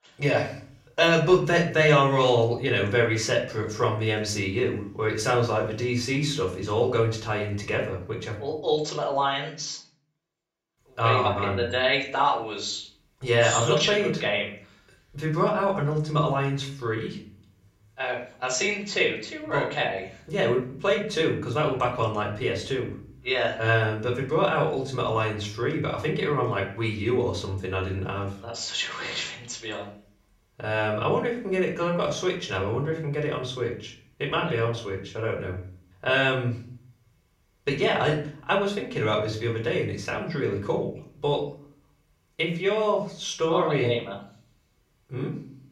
Yeah, uh, but they, they are all, you know, very separate from the MCU. Where it sounds like the DC stuff is all going to tie in together, which I've... U- Ultimate Alliance way oh, back man. in the day. That was yeah, such I've played... a good game. They brought out an Ultimate Alliance three. Oh, I've seen two. Two were but, okay. Yeah, we played two because that was back on like PS two. Yeah. Um, but they brought out Ultimate Alliance three, but I think it were on, like Wii U or something. I didn't have. That's such a weird thing to be on. Um, I wonder if I can get it because I've got a Switch now. I wonder if I can get it on Switch. It might Maybe be on that. Switch. I don't know. Um, but yeah, I I was thinking about this the other day, and it sounds really cool. But if your story. Not a gamer. Hmm?